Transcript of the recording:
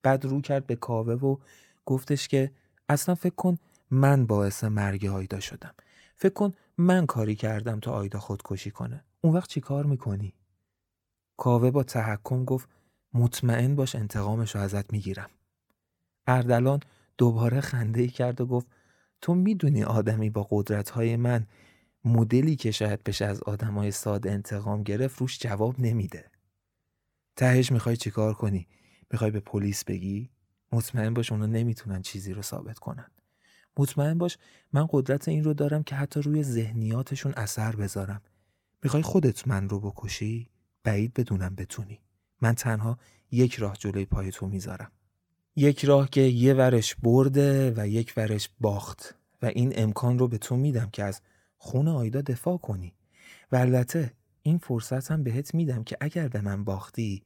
بعد رو کرد به کاوه و گفتش که اصلا فکر کن من باعث مرگ آیدا شدم فکر کن من کاری کردم تا آیدا خودکشی کنه اون وقت چی کار میکنی؟ کاوه با تحکم گفت مطمئن باش انتقامش رو ازت میگیرم اردلان دوباره خنده کرد و گفت تو میدونی آدمی با قدرت من مدلی که شاید بشه از آدم ساده انتقام گرفت روش جواب نمیده تهش میخوای چیکار کنی؟ میخوای به پلیس بگی؟ مطمئن باش اونا نمیتونن چیزی رو ثابت کنن. مطمئن باش من قدرت این رو دارم که حتی روی ذهنیاتشون اثر بذارم میخوای خودت من رو بکشی بعید بدونم بتونی من تنها یک راه جلوی پای تو میذارم یک راه که یه ورش برده و یک ورش باخت و این امکان رو به تو میدم که از خون آیدا دفاع کنی و البته این فرصت هم بهت میدم که اگر به من باختی